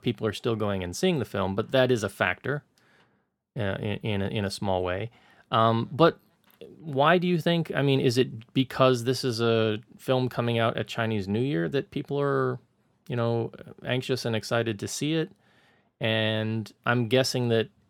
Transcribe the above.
people are still going and seeing the film, but that is a factor uh, in in a, in a small way. Um, but why do you think, I mean, is it because this is a film coming out at Chinese New Year that people are, you know, anxious and excited to see it? And I'm guessing that